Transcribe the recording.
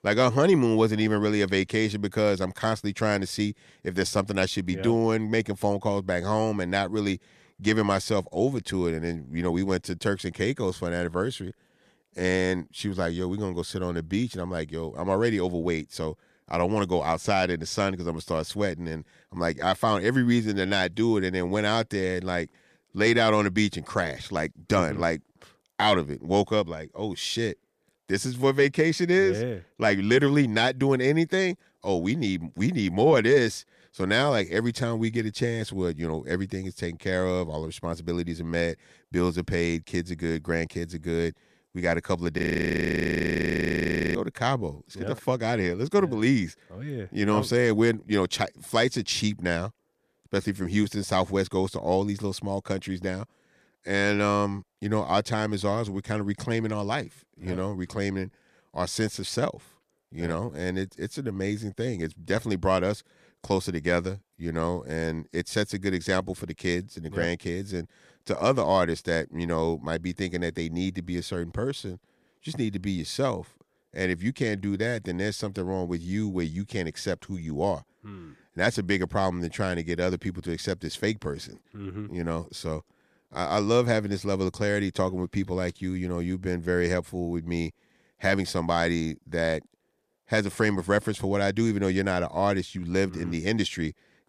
Like, our honeymoon wasn't even really a vacation because I'm constantly trying to see if there's something I should be yeah. doing, making phone calls back home and not really giving myself over to it. And then, you know, we went to Turks and Caicos for an anniversary. And she was like, yo, we're going to go sit on the beach. And I'm like, yo, I'm already overweight. So, I don't want to go outside in the sun because I'm gonna start sweating. And I'm like, I found every reason to not do it. And then went out there and like laid out on the beach and crashed. Like done. Mm-hmm. Like out of it. Woke up like, oh shit, this is what vacation is. Yeah. Like literally not doing anything. Oh, we need we need more of this. So now like every time we get a chance, where you know everything is taken care of, all the responsibilities are met, bills are paid, kids are good, grandkids are good. We got a couple of days. go to cabo let's yep. get the fuck out of here let's go yep. to belize oh yeah you know yep. what i'm saying when you know chi- flights are cheap now especially from houston southwest goes to all these little small countries now and um, you know our time is ours we're kind of reclaiming our life you yep. know reclaiming our sense of self you yep. know and it, it's an amazing thing it's definitely brought us closer together you know and it sets a good example for the kids and the yep. grandkids and to other artists that you know might be thinking that they need to be a certain person you just need to be yourself and if you can't do that, then there's something wrong with you where you can't accept who you are. Hmm. And that's a bigger problem than trying to get other people to accept this fake person. Mm-hmm. You know? So I, I love having this level of clarity, talking with people like you. You know, you've been very helpful with me having somebody that has a frame of reference for what I do, even though you're not an artist. You lived mm-hmm. in the industry